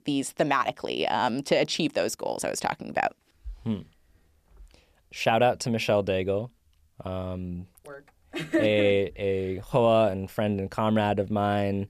these thematically um, to achieve those goals I was talking about. Hmm. Shout out to Michelle Daigle, um, a, a hoa and friend and comrade of mine.